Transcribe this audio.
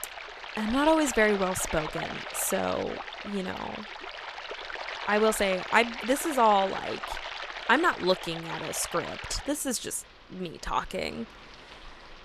um, i'm not always very well spoken so you know i will say i this is all like i'm not looking at a script this is just me talking